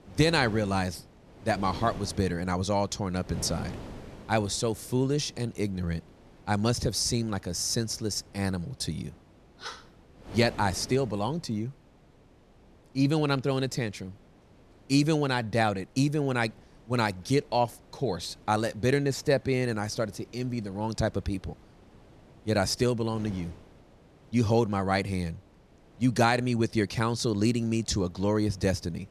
then i realized that my heart was bitter and I was all torn up inside. I was so foolish and ignorant. I must have seemed like a senseless animal to you. Yet I still belong to you. Even when I'm throwing a tantrum. Even when I doubt it. Even when I when I get off course. I let bitterness step in and I started to envy the wrong type of people. Yet I still belong to you. You hold my right hand. You guide me with your counsel leading me to a glorious destiny.